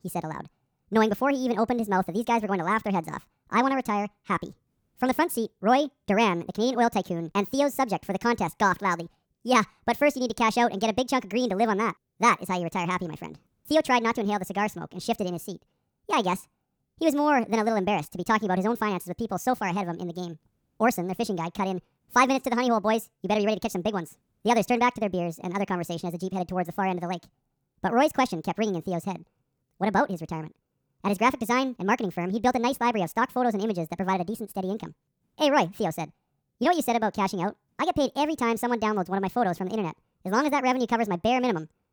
he said aloud. Knowing before he even opened his mouth that these guys were going to laugh their heads off, I want to retire happy. From the front seat, Roy Duran, the Canadian oil tycoon and Theo's subject for the contest, golfed loudly. Yeah, but first you need to cash out and get a big chunk of green to live on that. That is how you retire happy, my friend. Theo tried not to inhale the cigar smoke and shifted in his seat. Yeah, I guess. He was more than a little embarrassed to be talking about his own finances with people so far ahead of him in the game. Orson, their fishing guide, cut in, Five minutes to the honey hole, boys. You better be ready to catch some big ones. The others turned back to their beers and other conversation as the Jeep headed towards the far end of the lake. But Roy's question kept ringing in Theo's head What about his retirement? At his graphic design and marketing firm, he'd built a nice library of stock photos and images that provided a decent, steady income. Hey Roy, Theo said. You know what you said about cashing out? I get paid every time someone downloads one of my photos from the internet. As long as that revenue covers my bare minimum,